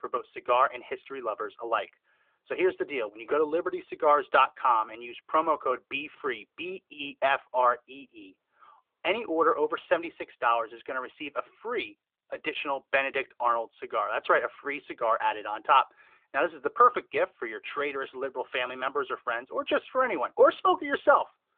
both cigar and history lovers alike. So here's the deal: when you go to LibertyCigars.com and use promo code BFREE, B-E-F-R-E-E. B-E-F-R-E-E any order over $76 is going to receive a free additional Benedict Arnold cigar. That's right, a free cigar added on top. Now, this is the perfect gift for your traitorous liberal family members or friends, or just for anyone, or smoke it yourself.